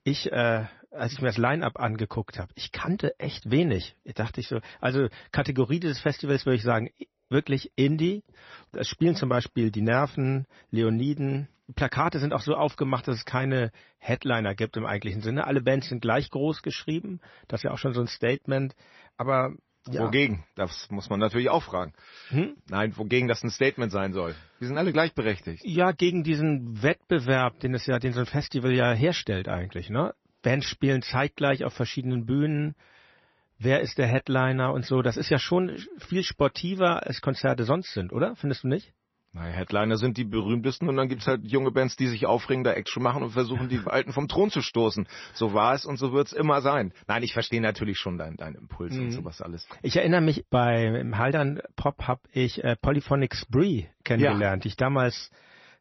Ich, äh, als ich mir das Line-Up angeguckt habe, ich kannte echt wenig. Ich dachte ich so, also Kategorie dieses Festivals würde ich sagen, wirklich Indie. Es spielen zum Beispiel die Nerven, Leoniden. Plakate sind auch so aufgemacht, dass es keine Headliner gibt im eigentlichen Sinne. Alle Bands sind gleich groß geschrieben. Das ist ja auch schon so ein Statement. Aber, ja. Wogegen? Das muss man natürlich auch fragen. Hm? Nein, wogegen das ein Statement sein soll. Wir sind alle gleichberechtigt. Ja, gegen diesen Wettbewerb, den es ja, den so ein Festival ja herstellt eigentlich, ne? Bands spielen zeitgleich auf verschiedenen Bühnen, wer ist der Headliner und so? Das ist ja schon viel sportiver, als Konzerte sonst sind, oder? Findest du nicht? Na ja, Headliner sind die berühmtesten und dann gibt es halt junge Bands, die sich aufregender Action machen und versuchen, ja. die Alten vom Thron zu stoßen. So war es und so wird es immer sein. Nein, ich verstehe natürlich schon deinen, deinen Impuls hm. und sowas alles. Ich erinnere mich, beim im Haldern-Pop habe ich äh, Polyphonics Spree kennengelernt, ja. die ich damals,